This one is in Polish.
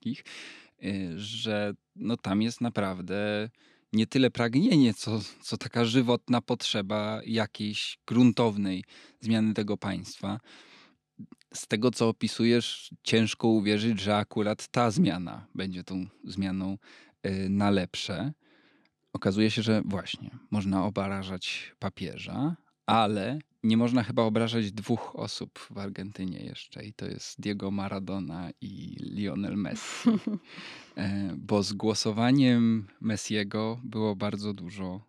Że no tam jest naprawdę nie tyle pragnienie, co, co taka żywotna potrzeba jakiejś gruntownej zmiany tego państwa. Z tego, co opisujesz, ciężko uwierzyć, że akurat ta zmiana będzie tą zmianą na lepsze. Okazuje się, że właśnie można obrażać papieża, ale nie można chyba obrażać dwóch osób w Argentynie jeszcze. I to jest Diego Maradona i Lionel Messi. e, bo z głosowaniem Messiego było bardzo dużo